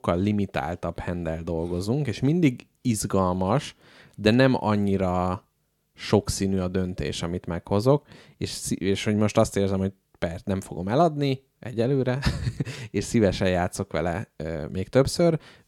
limitáltabb hendel dolgozunk, és mindig izgalmas, de nem annyira sokszínű a döntés, amit meghozok. És, és hogy most azt érzem, hogy pert nem fogom eladni egyelőre, és szívesen játszok vele még többször,